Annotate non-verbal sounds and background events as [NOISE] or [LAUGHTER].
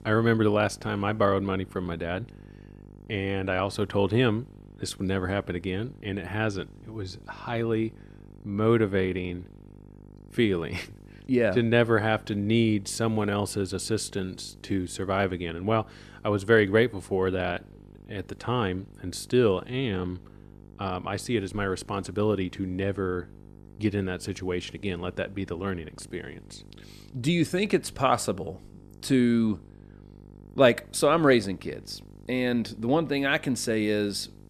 I remember the last time I borrowed money from my dad, and I also told him this would never happen again, and it hasn't. It was a highly motivating feeling yeah. [LAUGHS] to never have to need someone else's assistance to survive again. And well, I was very grateful for that at the time, and still am. Um, I see it as my responsibility to never get in that situation again. Let that be the learning experience. Do you think it's possible to like, so I'm raising kids. And the one thing I can say is